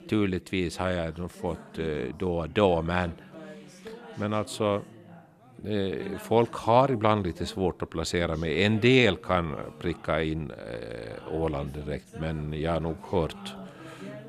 har jag nog fått eh, då och då men, men alltså eh, folk har ibland lite svårt att placera mig, en del kan pricka in eh, åland direkt men jag har nog hört